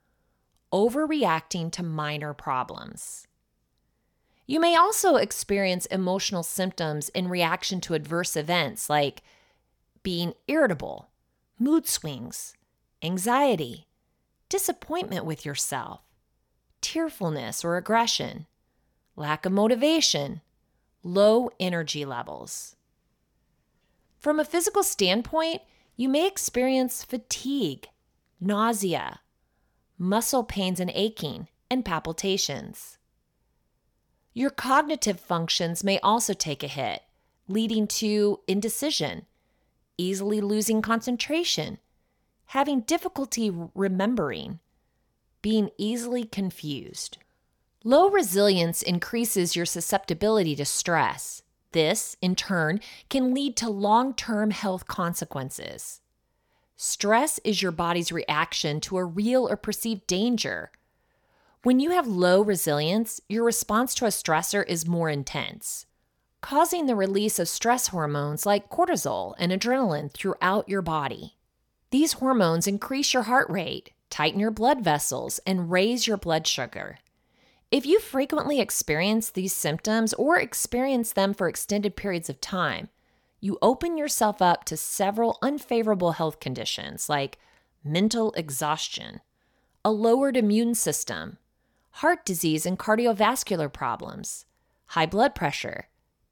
overreacting to minor problems. You may also experience emotional symptoms in reaction to adverse events like. Being irritable, mood swings, anxiety, disappointment with yourself, tearfulness or aggression, lack of motivation, low energy levels. From a physical standpoint, you may experience fatigue, nausea, muscle pains and aching, and palpitations. Your cognitive functions may also take a hit, leading to indecision. Easily losing concentration, having difficulty remembering, being easily confused. Low resilience increases your susceptibility to stress. This, in turn, can lead to long term health consequences. Stress is your body's reaction to a real or perceived danger. When you have low resilience, your response to a stressor is more intense causing the release of stress hormones like cortisol and adrenaline throughout your body. These hormones increase your heart rate, tighten your blood vessels, and raise your blood sugar. If you frequently experience these symptoms or experience them for extended periods of time, you open yourself up to several unfavorable health conditions like mental exhaustion, a lowered immune system, heart disease and cardiovascular problems, high blood pressure,